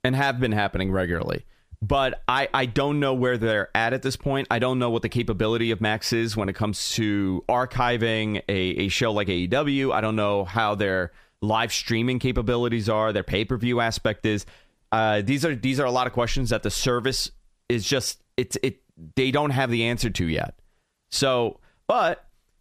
and have been happening regularly but I, I don't know where they're at at this point i don't know what the capability of max is when it comes to archiving a, a show like aew i don't know how their live streaming capabilities are their pay-per-view aspect is uh, these, are, these are a lot of questions that the service is just it, it, they don't have the answer to yet so but